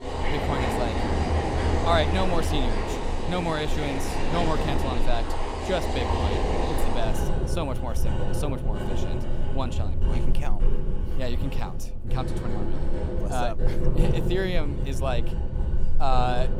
Bitcoin is like, all right, no more seniorage, no more issuance, no more Cantillon effect, just Bitcoin. It's the best, so much more simple, so much more efficient. One selling point. You can count. Yeah, you can count. You can count to 21 million. Bless up. Uh, Ethereum is like,